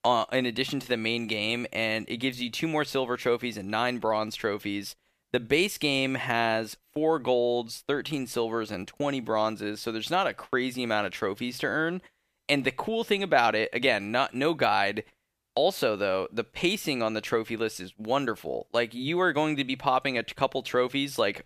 in addition to the main game and it gives you two more silver trophies and nine bronze trophies. The base game has 4 golds, 13 silvers and 20 bronzes, so there's not a crazy amount of trophies to earn. And the cool thing about it, again, not no guide, also though, the pacing on the trophy list is wonderful. Like you are going to be popping a couple trophies like